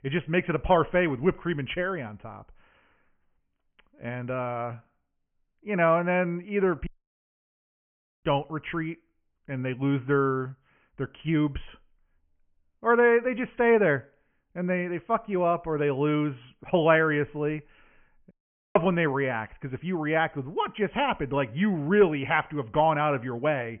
it just makes it a parfait with whipped cream and cherry on top and uh, you know and then either people don't retreat and they lose their their cubes or they they just stay there and they they fuck you up or they lose hilariously love when they react cuz if you react with what just happened like you really have to have gone out of your way